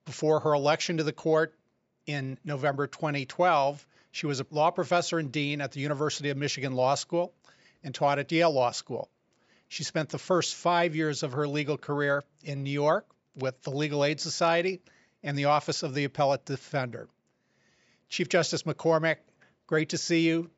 Before her election to the court in November 2012, she was a law professor and dean at the University of Michigan Law School and taught at Yale Law School. She spent the first five years of her legal career in New York with the legal aid society and the office of the appellate defender chief justice mccormick great to see you